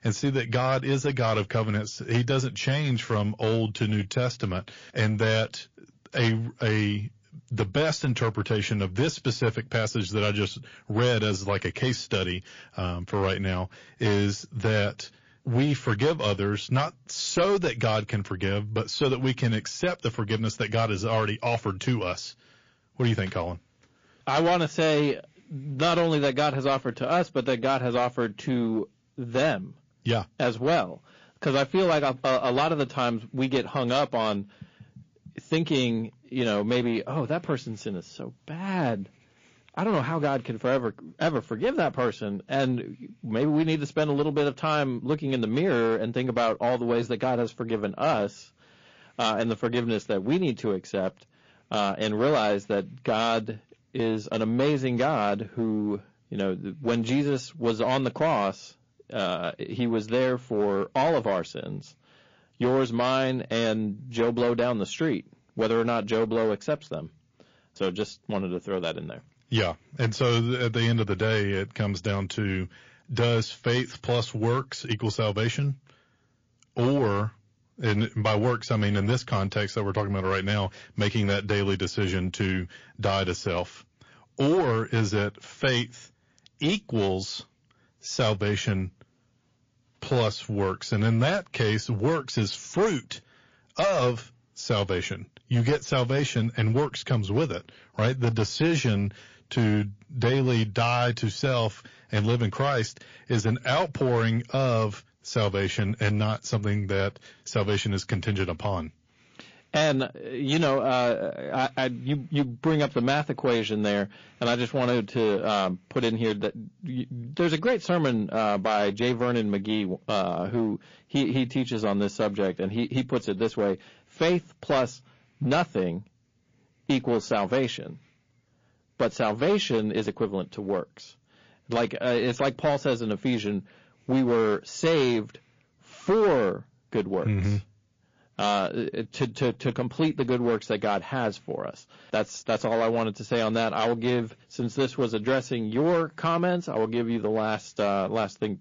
and see that God is a God of covenants. He doesn't change from old to New Testament, and that a a the best interpretation of this specific passage that I just read as like a case study um, for right now is that we forgive others not so that God can forgive, but so that we can accept the forgiveness that God has already offered to us. What do you think, Colin? I want to say not only that God has offered to us, but that God has offered to them, yeah, as well. Because I feel like a, a lot of the times we get hung up on. Thinking, you know, maybe, oh, that person's sin is so bad. I don't know how God can forever, ever forgive that person. And maybe we need to spend a little bit of time looking in the mirror and think about all the ways that God has forgiven us uh, and the forgiveness that we need to accept uh, and realize that God is an amazing God who, you know, when Jesus was on the cross, uh, he was there for all of our sins. Yours, mine, and Joe Blow down the street, whether or not Joe Blow accepts them. So just wanted to throw that in there. Yeah. And so th- at the end of the day, it comes down to does faith plus works equal salvation? Or and by works, I mean in this context that we're talking about right now, making that daily decision to die to self. Or is it faith equals salvation? Plus works. And in that case, works is fruit of salvation. You get salvation and works comes with it, right? The decision to daily die to self and live in Christ is an outpouring of salvation and not something that salvation is contingent upon. And, you know, uh, I, I, you, you bring up the math equation there, and I just wanted to um, put in here that you, there's a great sermon uh, by J. Vernon McGee, uh, who he, he teaches on this subject, and he, he puts it this way, faith plus nothing equals salvation, but salvation is equivalent to works. Like uh, It's like Paul says in Ephesians, we were saved for good works. Mm-hmm. Uh, to, to to complete the good works that God has for us. That's that's all I wanted to say on that. I will give since this was addressing your comments. I will give you the last uh, last thing